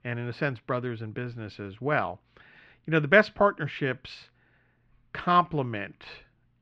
and in a sense, brothers in business as well. You know, the best partnerships complement